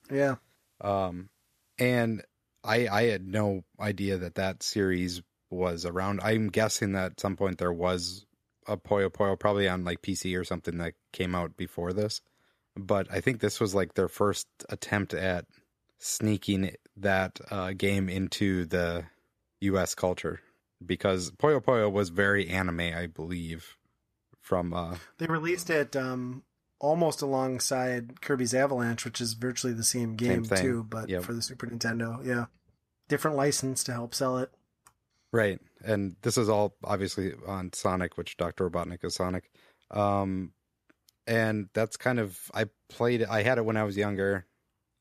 Yeah. Um and I I had no idea that that series was around. I'm guessing that at some point there was a Poyo Poyo probably on like PC or something that came out before this. But I think this was like their first attempt at sneaking that uh game into the US culture because Poyo Poyo was very anime, I believe, from uh They released it um Almost alongside Kirby's Avalanche, which is virtually the same game, same too, but yep. for the Super Nintendo. Yeah. Different license to help sell it. Right. And this is all obviously on Sonic, which Dr. Robotnik is Sonic. Um, and that's kind of, I played it, I had it when I was younger.